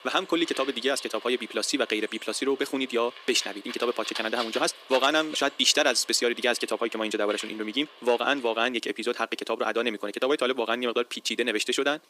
و هم کلی کتاب دیگه از کتابهای بیپلاسی و غیر بی پلاسی رو بخونید یا بشنوید این کتاب پاچه کننده هم اونجا هست واقعا هم شاید بیشتر از بسیاری دیگه از کتاب هایی که ما اینجا دربارهشون این رو میگیم واقعا واقعا یک اپیزود حق کتاب رو ادا نمیکنه کتاب های طالب واقعا یه مقدار پیچیده نوشته شدن